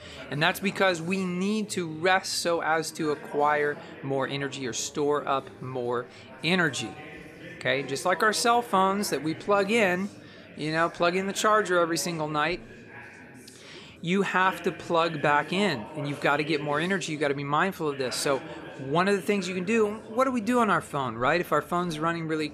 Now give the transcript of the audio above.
And that's because we need to rest so as to acquire more energy or store up more energy. Okay. Just like our cell phones that we plug in, you know, plug in the charger every single night. You have to plug back in and you've got to get more energy. You've got to be mindful of this. So one of the things you can do, what do we do on our phone, right? If our phone's running really